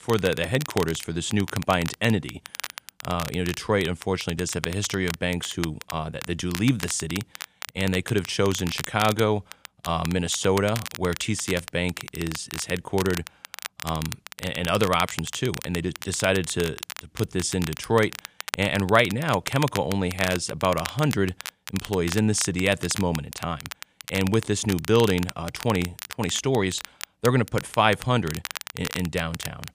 for the, the headquarters for this new combined entity. Uh, you know, Detroit, unfortunately, does have a history of banks who uh, that they do leave the city, and they could have chosen Chicago, uh, Minnesota, where TCF Bank is is headquartered, um, and, and other options, too. And they d- decided to to put this in Detroit. And, and right now, Chemical only has about 100 employees in the city at this moment in time. And with this new building, uh, 20, 20 stories, they're going to put 500 in, in downtown,